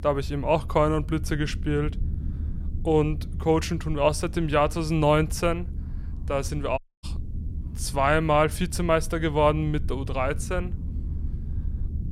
da habe ich eben auch Coin und Blitze gespielt und Coaching tun wir auch seit dem Jahr 2019, da sind wir auch zweimal Vizemeister geworden mit der U13.